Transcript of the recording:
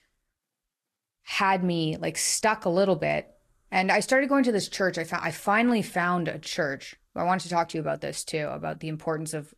had me like stuck a little bit and i started going to this church i found fa- i finally found a church i wanted to talk to you about this too about the importance of